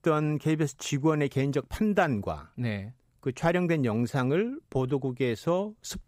KBS 직원의 개인적 판단과 네. 그 촬영된 영상을 보도국에서